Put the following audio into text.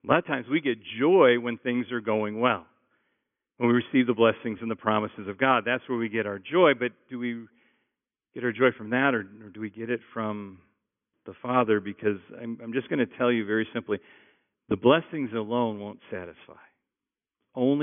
A lot of times we get joy when things are going well, when we receive the blessings and the promises of God. That's where we get our joy. But do we get our joy from that or, or do we get it from the Father? Because I'm, I'm just going to tell you very simply the blessings alone won't satisfy,